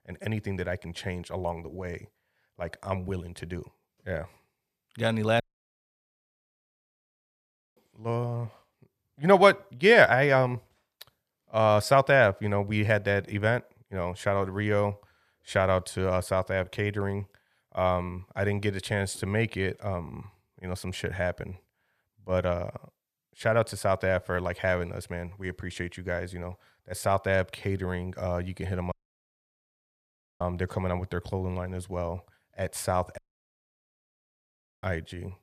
and anything that I can change along the way, like I'm willing to do. Yeah. You got any last low, you know what? Yeah. I, um, uh, South Ave, you know, we had that event you know, shout out to Rio, shout out to, uh, South Ave catering. Um, I didn't get a chance to make it. Um, you know, some shit happened, but, uh, shout out to South Ave for like having us, man. We appreciate you guys, you know, that South Ave catering, uh, you can hit them up Um, they're coming up with their clothing line as well at South IG.